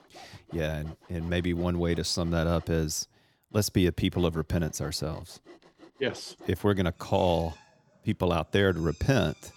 yeah and, and maybe one way to sum that up is let's be a people of repentance ourselves yes if we're going to call people out there to repent